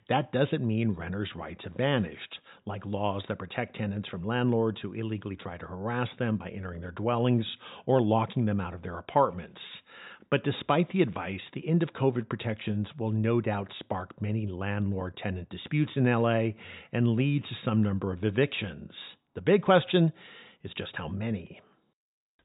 that doesn't mean renters' rights have vanished, like laws that protect tenants from landlords who illegally try to harass them by entering their dwellings or locking them out of their apartments. But despite the advice, the end of COVID protections will no doubt spark many landlords. Landlord tenant disputes in LA and lead to some number of evictions. The big question is just how many.